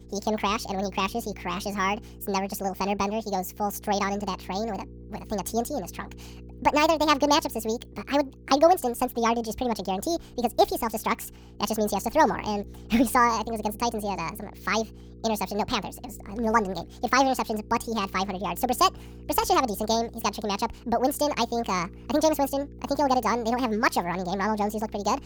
he can crash, and when he crashes, he crashes hard. It's never just a little fender bender. He goes full straight on into that train with a with a thing of TNT in his trunk. But neither they have good matchups this week, but I would I'd go Winston since the yardage is pretty much a guarantee, because if he self-destructs, that just means he has to throw more. And we saw I think it was against the Titans, he had uh something like five. Interception? No, Panthers. It was in the London game. He had five interceptions, but he had 500 yards. So Brissett, Brissett should have a decent game. He's got a tricky matchup, but Winston, I think, uh, I think Jameis Winston, I think he'll get it done. They don't have much of a running game. Ronald Jones he's looked pretty good,